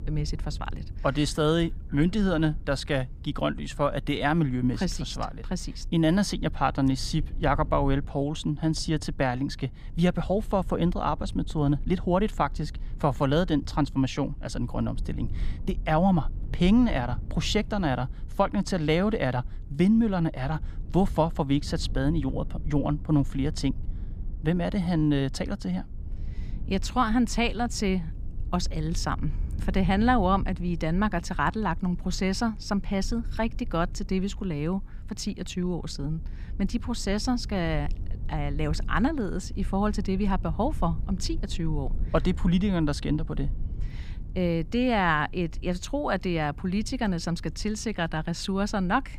forsvarligt. Og det er stadig myndighederne, der skal give grønt lys for, at det er miljømæssigt præcis, forsvarligt. Præcist. En anden seniorpartner i SIP, Jakob Bauel Poulsen, han siger til Berlingske, vi har behov for at få arbejdsmetoderne lidt hurtigt faktisk, for at få lavet den transformation, altså en grundomstilling. Det ærger mig. Pengene er der, projekterne er der, folkene til at lave det er der, vindmøllerne er der. Hvorfor får vi ikke sat spaden i jorden på nogle flere ting? Hvem er det, han taler til her? Jeg tror, han taler til os alle sammen. For det handler jo om, at vi i Danmark har tilrettelagt nogle processer, som passede rigtig godt til det, vi skulle lave for 10 og 20 år siden. Men de processer skal laves anderledes i forhold til det, vi har behov for om 10 og 20 år. Og det er politikerne, der skænder på det? Det er et, jeg tror, at det er politikerne, som skal tilsikre, at der er ressourcer nok,